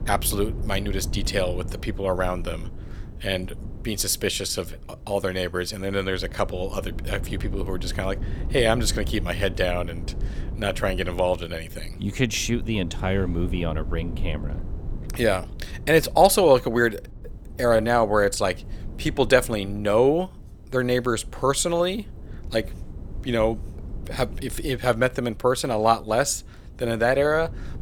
absolute minutest detail with the people around them and being suspicious of all their neighbors and then, then there's a couple other a few people who are just kind of like, "Hey, I'm just going to keep my head down and not try and get involved in anything." You could shoot the entire movie on a ring camera. Yeah. And it's also like a weird Era now, where it's like people definitely know their neighbors personally, like, you know, have if, if have met them in person a lot less than in that era,